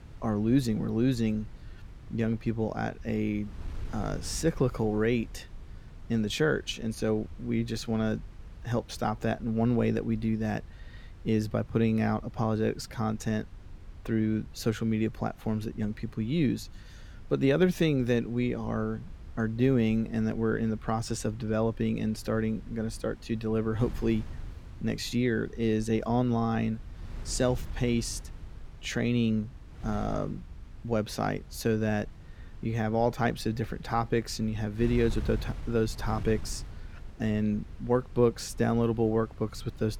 are losing we're losing young people at a uh, cyclical rate in the church and so we just want to help stop that and one way that we do that is by putting out apologetics content through social media platforms that young people use but the other thing that we are are doing and that we're in the process of developing and starting going to start to deliver hopefully next year is a online Self-paced training um, website so that you have all types of different topics and you have videos with tho- those topics and workbooks, downloadable workbooks with those